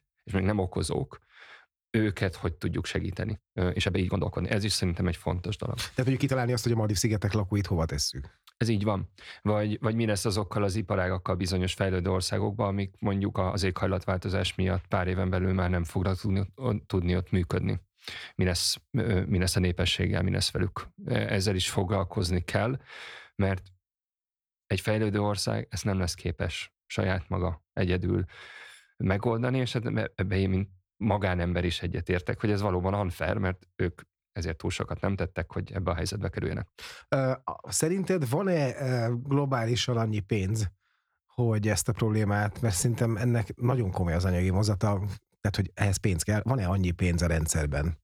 és még nem okozók, őket hogy tudjuk segíteni. És ebbe így gondolkodni. Ez is szerintem egy fontos dolog. De vegyük kitalálni azt, hogy a Maldív-szigetek lakóit hova tesszük? Ez így van. Vagy, vagy mi lesz azokkal az iparágakkal bizonyos fejlődő országokban, amik mondjuk az éghajlatváltozás miatt pár éven belül már nem fog tudni ott működni. Mi lesz, mi lesz a népességgel, mi lesz velük. Ezzel is foglalkozni kell, mert egy fejlődő ország ezt nem lesz képes saját maga egyedül megoldani, és ebbe mint magánember is egyetértek, hogy ez valóban unfair, mert ők ezért túl sokat nem tettek, hogy ebbe a helyzetbe kerüljenek. Szerinted van-e globálisan annyi pénz, hogy ezt a problémát, mert szerintem ennek nagyon komoly az anyagi mozata, tehát, hogy ehhez pénz kell, van-e annyi pénz a rendszerben,